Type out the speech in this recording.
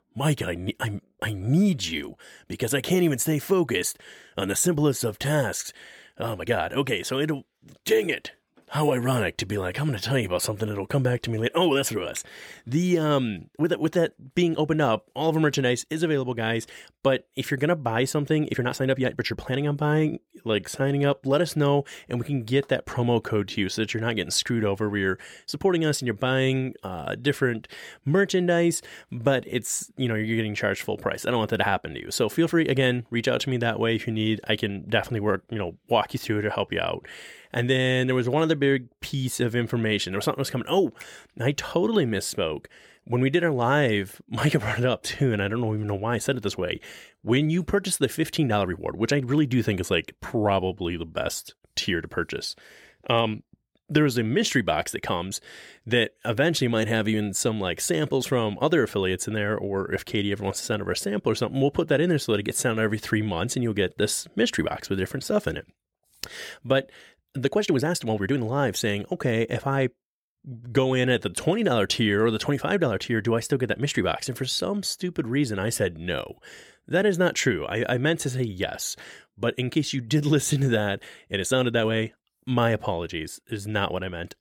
Mike, I, I, I need you because I can't even stay focused on the simplest of tasks. Oh my god. Okay, so it'll. Dang it. How ironic to be like, I'm gonna tell you about something, it'll come back to me later. Oh, that's what it was. The um with that with that being opened up, all of our merchandise is available, guys. But if you're gonna buy something, if you're not signed up yet, but you're planning on buying, like signing up, let us know and we can get that promo code to you so that you're not getting screwed over. We're supporting us and you're buying uh, different merchandise, but it's you know, you're getting charged full price. I don't want that to happen to you. So feel free again, reach out to me that way if you need. I can definitely work, you know, walk you through to help you out. And then there was there's one other big piece of information or something that's coming oh i totally misspoke when we did our live micah brought it up too and i don't even know why i said it this way when you purchase the $15 reward which i really do think is like probably the best tier to purchase um, there is a mystery box that comes that eventually might have even some like samples from other affiliates in there or if katie ever wants to send her a sample or something we'll put that in there so that it gets sent out every three months and you'll get this mystery box with different stuff in it but the question was asked while we were doing the live saying okay if i go in at the $20 tier or the $25 tier do i still get that mystery box and for some stupid reason i said no that is not true i, I meant to say yes but in case you did listen to that and it sounded that way my apologies is not what i meant